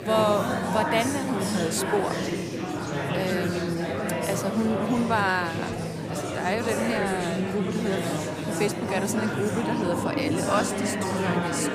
hvor, hvordan hun havde spurgt Um, altså, hun, hun var... Altså der er jo den her gruppe, der hedder... På Facebook er der sådan en gruppe, der hedder For Alle Os, der støtter